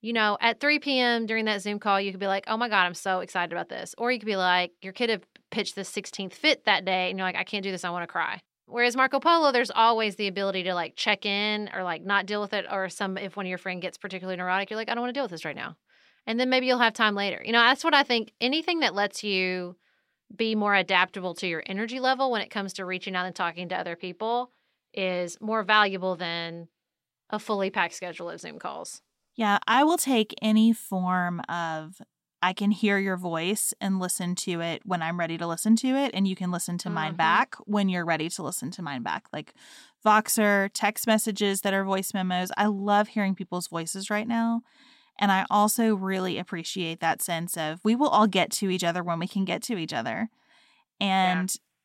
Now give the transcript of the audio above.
You know, at three PM during that Zoom call, you could be like, Oh my God, I'm so excited about this. Or you could be like, Your kid have pitched the sixteenth fit that day and you're like, I can't do this, I wanna cry. Whereas Marco Polo, there's always the ability to like check in or like not deal with it, or some if one of your friend gets particularly neurotic, you're like, I don't wanna deal with this right now. And then maybe you'll have time later. You know, that's what I think anything that lets you be more adaptable to your energy level when it comes to reaching out and talking to other people is more valuable than a fully packed schedule of Zoom calls. Yeah, I will take any form of, I can hear your voice and listen to it when I'm ready to listen to it. And you can listen to oh, mine okay. back when you're ready to listen to mine back. Like Voxer, text messages that are voice memos. I love hearing people's voices right now. And I also really appreciate that sense of we will all get to each other when we can get to each other. And